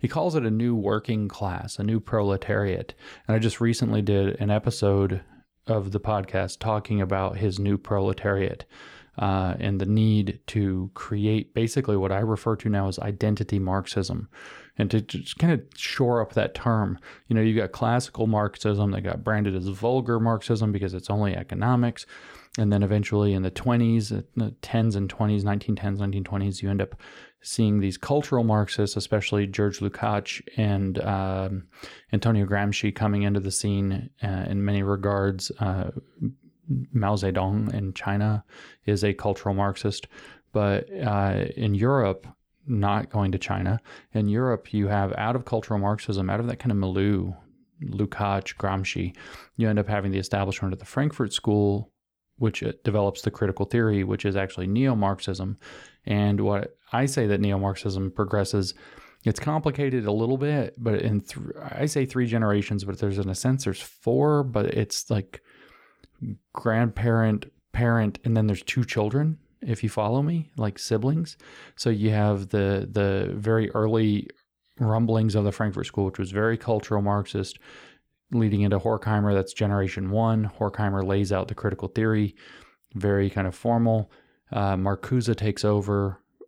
he calls it a new working class, a new proletariat. And I just recently did an episode of the podcast talking about his new proletariat. Uh, and the need to create basically what I refer to now as identity Marxism. And to just kind of shore up that term, you know, you've got classical Marxism that got branded as vulgar Marxism because it's only economics, and then eventually in the 20s, the 10s and 20s, 1910s, 1920s, you end up seeing these cultural Marxists, especially George Lukács and uh, Antonio Gramsci coming into the scene in many regards, uh, Mao Zedong in China is a cultural Marxist, but uh, in Europe, not going to China, in Europe you have out of cultural Marxism, out of that kind of Malu, Lukacs, Gramsci, you end up having the establishment of the Frankfurt School, which it develops the critical theory, which is actually neo-Marxism. And what I say that neo-Marxism progresses, it's complicated a little bit, but in, th- I say three generations, but there's in a sense there's four, but it's like... Grandparent, parent, and then there's two children. If you follow me, like siblings. So you have the the very early rumblings of the Frankfurt School, which was very cultural Marxist, leading into Horkheimer. That's Generation One. Horkheimer lays out the critical theory, very kind of formal. Uh, Marcuse takes over